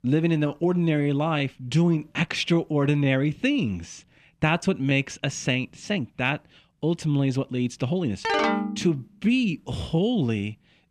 living in the ordinary life doing extraordinary things. That's what makes a saint saint. That ultimately is what leads to holiness. To be holy